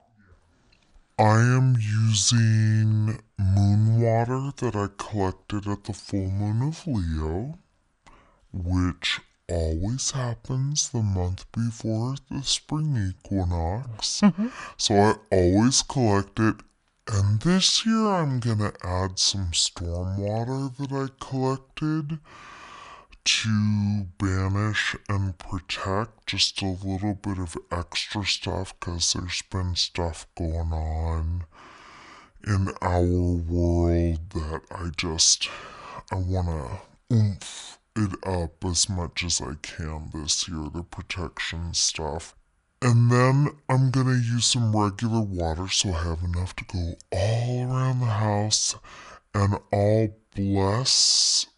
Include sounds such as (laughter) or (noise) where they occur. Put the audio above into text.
I am using moon water that I collected at the full moon of Leo. Which always happens the month before the spring equinox. (laughs) so I always collect it. And this year I'm gonna add some storm water that I collected to banish and protect just a little bit of extra stuff because there's been stuff going on in our world that I just I wanna oomph it up as much as I can this year, the protection stuff. And then I'm gonna use some regular water so I have enough to go all around the house and I'll bless